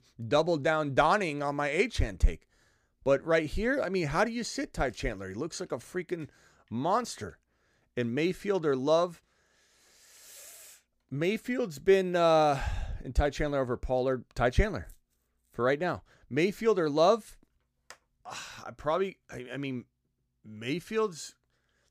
double down Donnie on my h chan take. But right here, I mean, how do you sit Ty Chandler? He looks like a freaking monster. And Mayfield or love. Mayfield's been, uh, and ty chandler over paul or ty chandler for right now mayfield or love uh, i probably I, I mean mayfield's